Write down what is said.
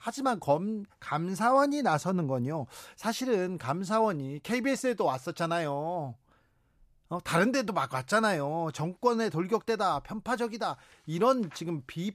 하지만 검, 감사원이 나서는 건요. 사실은 감사원이 KBS에도 왔었잖아요. 어, 다른 데도 막 왔잖아요. 정권의 돌격대다, 편파적이다. 이런 지금